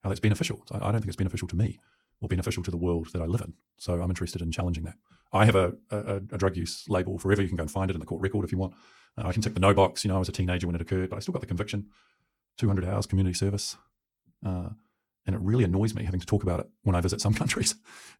how that's beneficial. So I don't think it's beneficial to me or beneficial to the world that I live in. So I'm interested in challenging that. I have a, a, a drug use label forever. You can go and find it in the court record if you want. Uh, I can tick the no box. You know, I was a teenager when it occurred, but I still got the conviction 200 hours community service. Uh, and it really annoys me having to talk about it when I visit some countries.